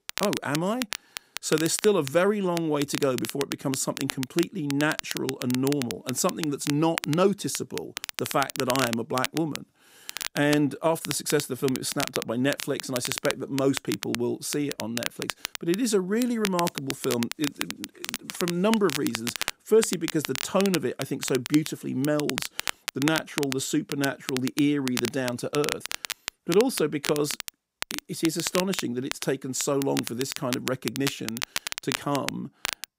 Oh, am I? so there's still a very long way to go before it becomes something completely natural and normal and something that's not noticeable the fact that i am a black woman and after the success of the film it was snapped up by netflix and i suspect that most people will see it on netflix but it is a really remarkable film for a number of reasons firstly because the tone of it i think so beautifully melds the natural the supernatural the eerie the down to earth but also because It is astonishing that it's taken so long for this kind of recognition to come.